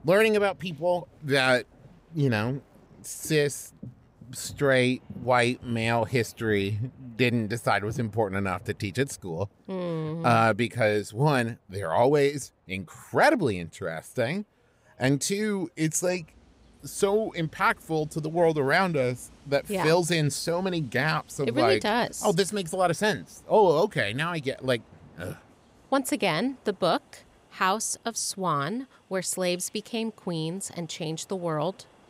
learning about people that you know cis straight white male history didn't decide was important enough to teach at school mm-hmm. Uh because one they're always incredibly interesting and two it's like so impactful to the world around us that yeah. fills in so many gaps of it really like does. oh this makes a lot of sense oh okay now i get like uh, once again, the book House of Swan, where slaves became queens and changed the world,